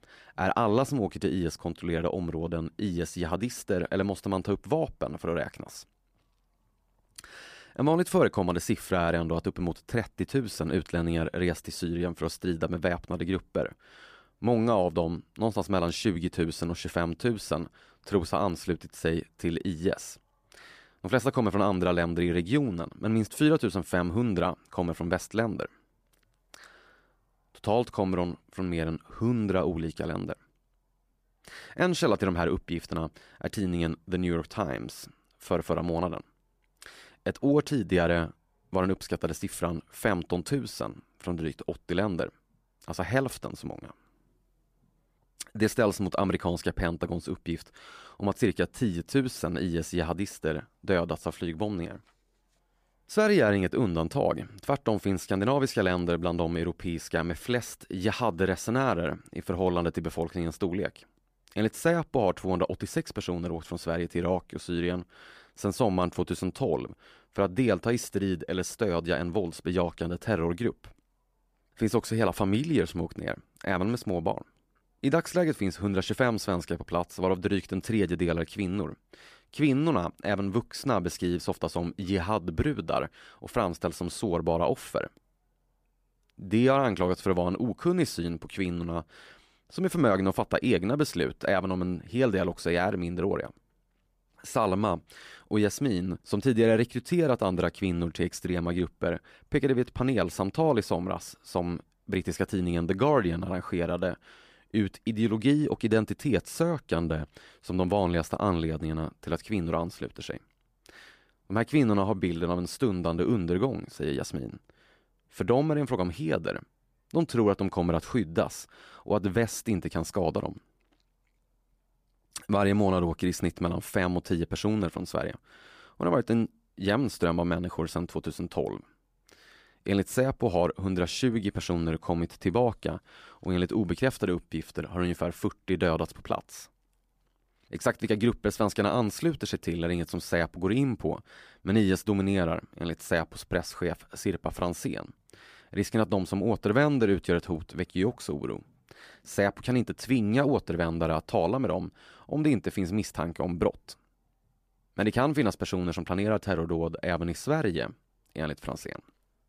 Är alla som åker till IS-kontrollerade områden IS-jihadister eller måste man ta upp vapen för att räknas? En vanligt förekommande siffra är ändå att uppemot 30 000 utlänningar rest till Syrien för att strida med väpnade grupper. Många av dem, någonstans mellan 20 000 och 25 000, tros ha anslutit sig till IS. De flesta kommer från andra länder i regionen men minst 4 500 kommer från västländer. Totalt kommer de från mer än 100 olika länder. En källa till de här uppgifterna är tidningen The New York Times för förra månaden. Ett år tidigare var den uppskattade siffran 15 000 från drygt 80 länder. Alltså hälften så många. Det ställs mot amerikanska Pentagons uppgift om att cirka 10 000 IS-jihadister dödats av flygbombningar. Sverige är inget undantag. Tvärtom finns skandinaviska länder bland de europeiska med flest jihadresenärer i förhållande till befolkningens storlek. Enligt Säpo har 286 personer åkt från Sverige till Irak och Syrien sedan sommaren 2012 för att delta i strid eller stödja en våldsbejakande terrorgrupp. Det finns också hela familjer som åkt ner, även med små barn. I dagsläget finns 125 svenskar på plats varav drygt en tredjedel är kvinnor. Kvinnorna, även vuxna, beskrivs ofta som jihadbrudar- och framställs som sårbara offer. Det har anklagats för att vara en okunnig syn på kvinnorna som är förmögna att fatta egna beslut även om en hel del också är mindreåriga. Salma och Jasmin, som tidigare rekryterat andra kvinnor till extrema grupper pekade vid ett panelsamtal i somras som brittiska tidningen The Guardian arrangerade ut ideologi och identitetssökande som de vanligaste anledningarna till att kvinnor ansluter sig. De här kvinnorna har bilden av en stundande undergång, säger Jasmin. För dem är det en fråga om heder. De tror att de kommer att skyddas och att väst inte kan skada dem. Varje månad åker i snitt mellan fem och tio personer från Sverige. Och det har varit en jämn ström av människor sedan 2012. Enligt Säpo har 120 personer kommit tillbaka och enligt obekräftade uppgifter har ungefär 40 dödats på plats. Exakt vilka grupper svenskarna ansluter sig till är inget som Säpo går in på men IS dominerar enligt Säpos presschef Sirpa Fransén. Risken att de som återvänder utgör ett hot väcker ju också oro. Säpo kan inte tvinga återvändare att tala med dem om det inte finns misstanke om brott. Men det kan finnas personer som planerar terrordåd även i Sverige, enligt Fransén.